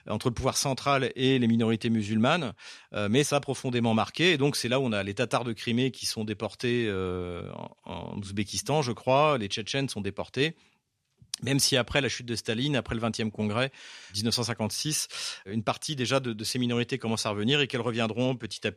entre le pouvoir central et les minorités musulmanes, mais ça a profondément marqué. Et donc c'est là où on a les Tatars de Crimée qui sont déportés en Ouzbékistan, je crois, les Tchétchènes sont déportés, même si après la chute de Staline, après le 20e congrès 1956, une partie déjà de, de ces minorités commence à revenir et qu'elles reviendront petit à